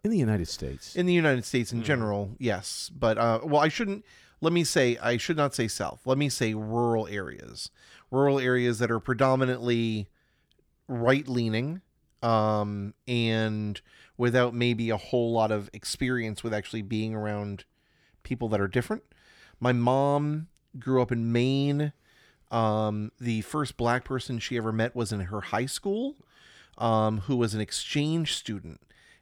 In the United States. In the United States in mm. general, yes. But uh well, I shouldn't let me say I should not say South. Let me say rural areas. Rural areas that are predominantly right leaning, um, and without maybe a whole lot of experience with actually being around people that are different. My mom grew up in Maine. Um, the first black person she ever met was in her high school. Um, who was an exchange student